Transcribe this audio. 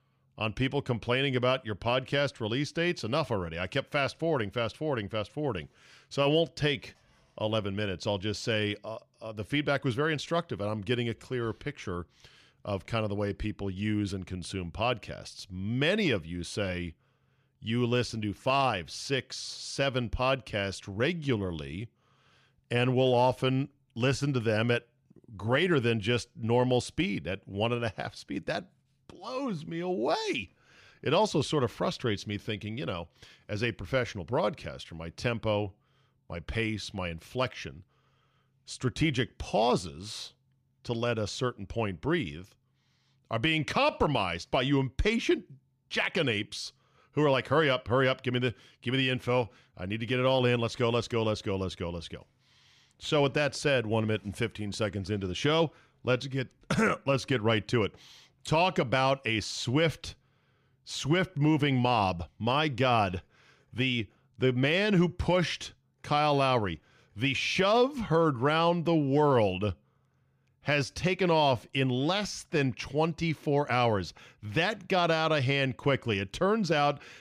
on people complaining about your podcast release dates? Enough already. I kept fast forwarding, fast forwarding, fast forwarding. So I won't take. 11 minutes, I'll just say uh, uh, the feedback was very instructive, and I'm getting a clearer picture of kind of the way people use and consume podcasts. Many of you say you listen to five, six, seven podcasts regularly and will often listen to them at greater than just normal speed, at one and a half speed. That blows me away. It also sort of frustrates me thinking, you know, as a professional broadcaster, my tempo my pace, my inflection, strategic pauses to let a certain point breathe are being compromised by you impatient jackanapes who are like hurry up hurry up give me the give me the info i need to get it all in let's go let's go let's go let's go let's go so with that said one minute and 15 seconds into the show let's get let's get right to it talk about a swift swift moving mob my god the the man who pushed Kyle Lowry, the shove heard round the world has taken off in less than 24 hours. That got out of hand quickly. It turns out